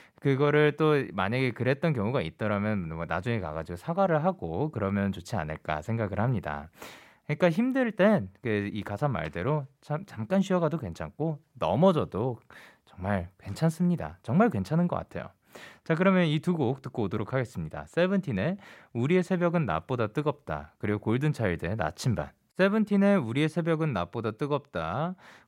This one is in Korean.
그거를 또 만약에 그랬던 경우가 있더라면 뭐 나중에 가가지고 사과를 하고 그러면 좋지 않을까 생각을 합니다. 그러니까 힘들 땐그이 가사 말대로 참, 잠깐 쉬어가도 괜찮고 넘어져도 정말 괜찮습니다. 정말 괜찮은 것 같아요. 자 그러면 이두곡 듣고 오도록 하겠습니다. 세븐틴의 우리의 새벽은 낮보다 뜨겁다. 그리고 골든차일드의 나침반. 세븐틴의 우리의 새벽은 나보다 뜨겁다,